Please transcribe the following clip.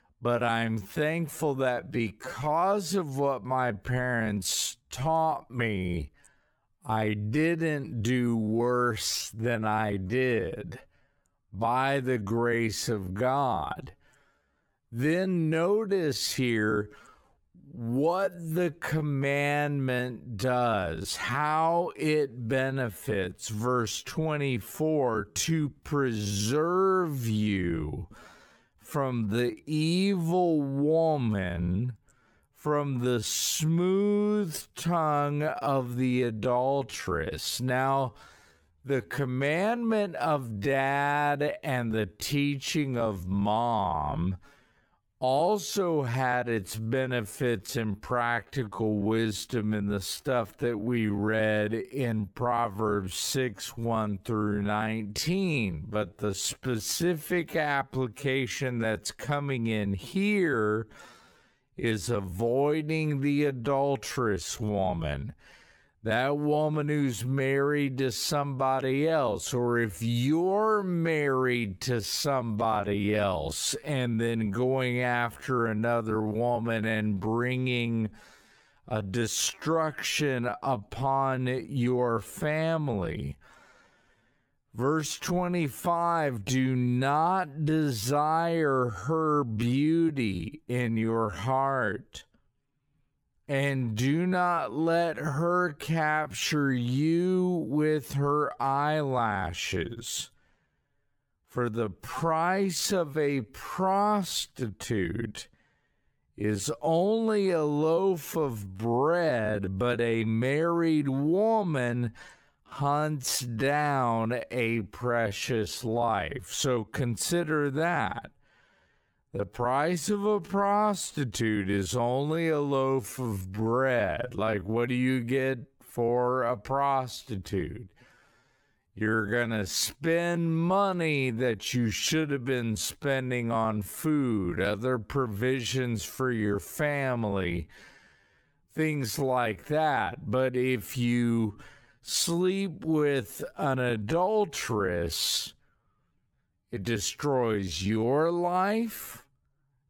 but I'm thankful that because of what my parents taught me, I didn't do worse than I did by the grace of God. Then notice here what the commandment does, how it benefits. Verse 24 to preserve you from the evil woman, from the smooth tongue of the adulteress. Now, the commandment of dad and the teaching of mom. Also, had its benefits in practical wisdom in the stuff that we read in Proverbs 6 1 through 19. But the specific application that's coming in here is avoiding the adulterous woman, that woman who's married to somebody else, or if you're married to somebody else and then going after another woman and bringing a destruction upon your family. Verse 25 do not desire her beauty in your heart, and do not let her capture you with her eyelashes. For the price of a prostitute is only a loaf of bread, but a married woman hunts down a precious life. So consider that. The price of a prostitute is only a loaf of bread. Like, what do you get for a prostitute? You're going to spend money that you should have been spending on food, other provisions for your family, things like that. But if you sleep with an adulteress, it destroys your life,